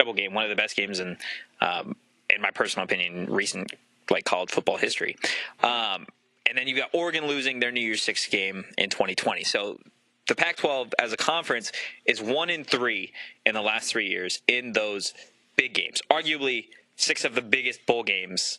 game, one of the best games in, um, in my personal opinion, recent, like, college football history. Um, and then you've got Oregon losing their New Year's Six game in 2020. So the Pac-12 as a conference is one in three in the last three years in those big games. Arguably, Six of the biggest bowl games